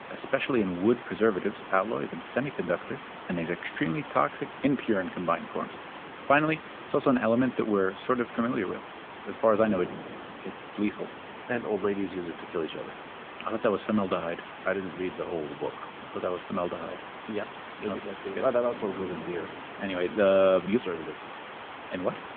especially in wood preservatives, alloys, and semiconductors, and is extremely toxic in pure and combined forms. Finally, it's also an element that we're sort of familiar with. As far as I know, it it's lethal, and old ladies use it to kill each other. I thought that was formaldehyde. I didn't read the whole book. I thought that was formaldehyde. Yeah, they oh, did that too. Well, that also goes in beer. Anyway, the wood an preservative, and what?